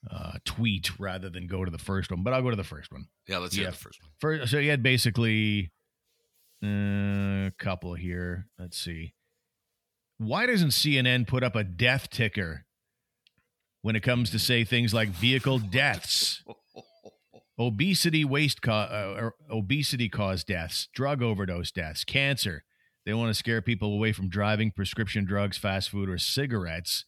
uh, tweet rather than go to the first one, but I'll go to the first one. Yeah, let's see yeah. the first one. First, so he had basically uh, a couple here. Let's see. Why doesn't CNN put up a death ticker when it comes to say things like vehicle deaths? Obesity, waste, co- uh, obesity, cause deaths, drug overdose deaths, cancer. They want to scare people away from driving, prescription drugs, fast food, or cigarettes.